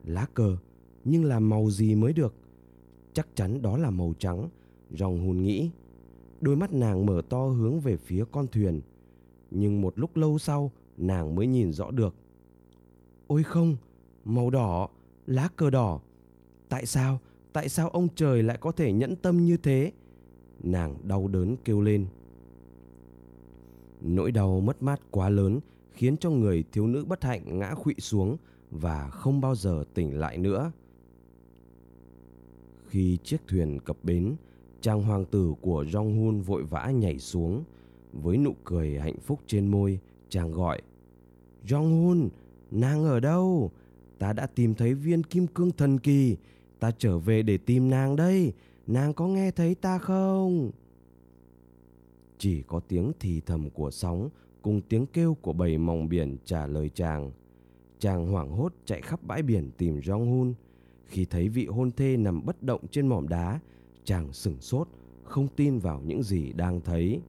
Lá cờ? Nhưng là màu gì mới được? Chắc chắn đó là màu trắng, dòng hùn nghĩ. Đôi mắt nàng mở to hướng về phía con thuyền. Nhưng một lúc lâu sau, nàng mới nhìn rõ được. Ôi không, màu đỏ, lá cờ đỏ. Tại sao, tại sao ông trời lại có thể nhẫn tâm như thế? nàng đau đớn kêu lên nỗi đau mất mát quá lớn khiến cho người thiếu nữ bất hạnh ngã khuỵu xuống và không bao giờ tỉnh lại nữa khi chiếc thuyền cập bến chàng hoàng tử của jong hun vội vã nhảy xuống với nụ cười hạnh phúc trên môi chàng gọi jong hun nàng ở đâu ta đã tìm thấy viên kim cương thần kỳ ta trở về để tìm nàng đây nàng có nghe thấy ta không? chỉ có tiếng thì thầm của sóng cùng tiếng kêu của bầy mòng biển trả lời chàng. chàng hoảng hốt chạy khắp bãi biển tìm Jong-hun khi thấy vị hôn thê nằm bất động trên mỏm đá, chàng sửng sốt, không tin vào những gì đang thấy.